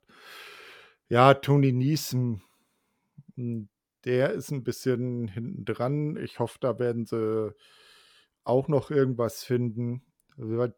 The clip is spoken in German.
Ja, Tony Niesen, der ist ein bisschen hintendran. Ich hoffe, da werden sie auch noch irgendwas finden. Also, weil